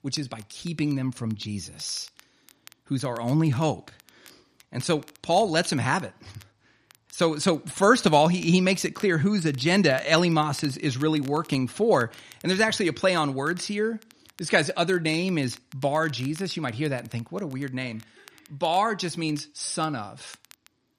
which is by keeping them from jesus who's our only hope and so paul lets him have it so, so first of all he, he makes it clear whose agenda elymas is, is really working for and there's actually a play on words here this guy's other name is bar jesus you might hear that and think what a weird name bar just means son of